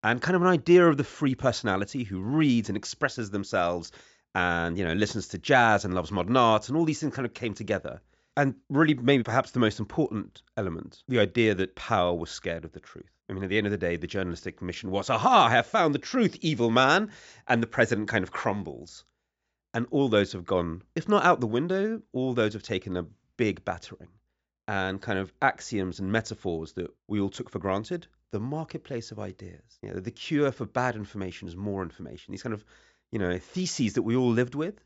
and kind of an idea of the free personality who reads and expresses themselves, and you know listens to jazz and loves modern art and all these things kind of came together and really maybe perhaps the most important element: the idea that power was scared of the truth. I mean, at the end of the day, the journalistic commission was aha, I have found the truth, evil man, and the president kind of crumbles, and all those have gone, if not out the window, all those have taken a big battering. And kind of axioms and metaphors that we all took for granted. The marketplace of ideas, you know, the cure for bad information is more information. These kind of you know, theses that we all lived with